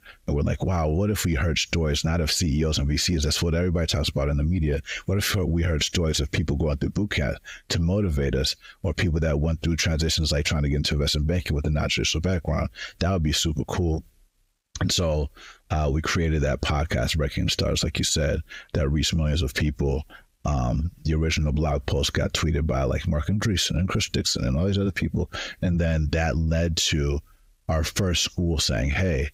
And we're like, wow, what if we heard stories not of CEOs and VCs? That's what everybody talks about in the media. What if we heard, we heard stories of people going through boot camps to motivate us or people that went through transitions like trying to get into investment banking with a non traditional background? That would be super cool. And so, uh, we created that podcast, Wrecking Stars, like you said, that reached millions of people. Um, the original blog post got tweeted by like Mark Andreessen and Chris Dixon and all these other people, and then that led to our first school saying, "Hey,